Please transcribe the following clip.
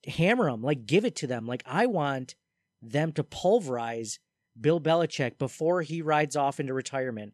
hammer them. Like, give it to them. Like, I want them to pulverize Bill Belichick before he rides off into retirement.